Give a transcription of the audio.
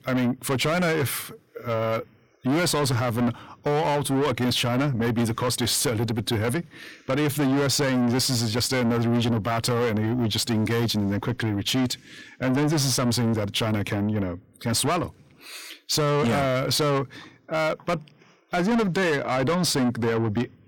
i mean, for china, if uh, us also have an all out war against China, maybe the cost is still a little bit too heavy. But if the U.S. saying this is just another regional battle and we just engage and then quickly retreat, and then this is something that China can, you know, can swallow. So, yeah. uh, so uh, but at the end of the day, I don't think there will be